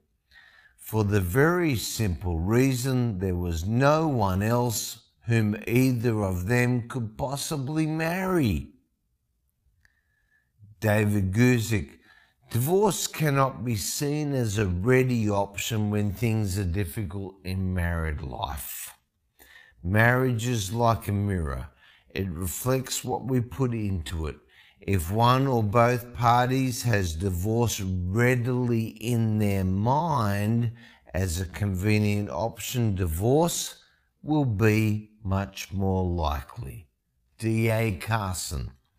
For the very simple reason, there was no one else whom either of them could possibly marry. David Guzik. Divorce cannot be seen as a ready option when things are difficult in married life. Marriage is like a mirror. It reflects what we put into it. If one or both parties has divorce readily in their mind as a convenient option, divorce will be much more likely. D.A. Carson.